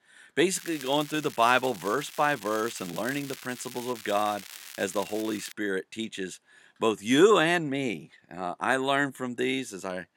Basically, going through the Bible verse by verse and learning the principles of God as the Holy Spirit teaches both you and me. Uh, I learn from these as I